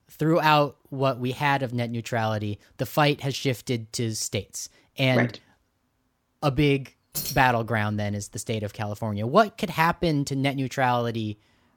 Throughout what we had of net neutrality, the fight has shifted to states. And right. a big battleground then is the state of California. What could happen to net neutrality